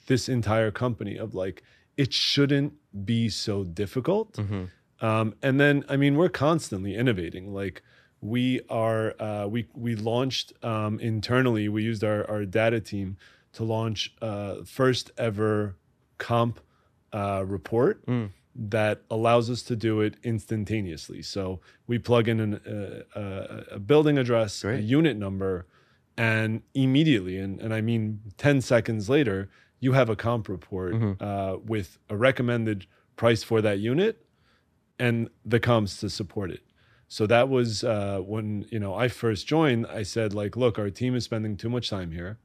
this entire company of like, it shouldn't be so difficult. Mm-hmm. Um, and then, I mean, we're constantly innovating. Like we are uh, we, we launched um, internally, we used our, our data team. To launch a first ever comp uh, report mm. that allows us to do it instantaneously. So we plug in an, uh, a, a building address, Great. a unit number, and immediately, and, and I mean, ten seconds later, you have a comp report mm-hmm. uh, with a recommended price for that unit and the comps to support it. So that was uh, when you know I first joined. I said, like, look, our team is spending too much time here